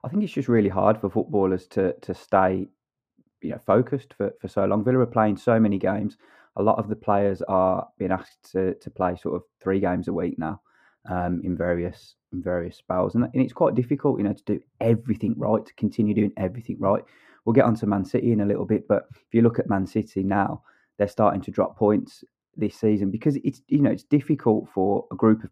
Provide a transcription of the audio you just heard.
I think it's just really hard for footballers to to stay, you know, focused for, for so long. Villa are playing so many games. A lot of the players are being asked to to play sort of three games a week now. Um, in various in various spells, and, and it's quite difficult, you know, to do everything right. To continue doing everything right, we'll get onto Man City in a little bit. But if you look at Man City now, they're starting to drop points this season because it's you know it's difficult for a group of